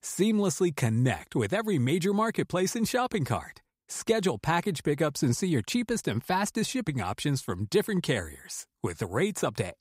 seamlessly connect with every major marketplace and shopping cart. Schedule package pickups and see your cheapest and fastest shipping options from different carriers. With rates up to